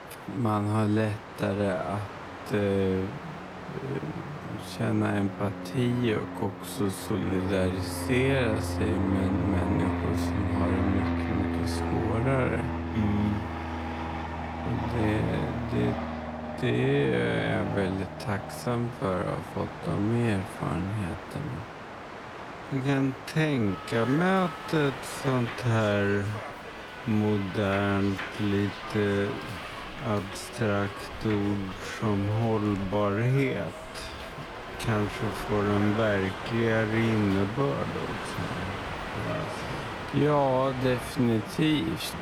man har lättare att uh, känna empati och också solidarisera sig med människor som har det mycket, mycket svårare. Mm. Och det, det, det är jag väldigt tacksam för, att ha fått de erfarenheterna. Jag kan tänka mig att ett sånt här modernt, lite abstrakt ord som hållbarhet kanske får en verkligare innebörd också. På något sätt. Ja,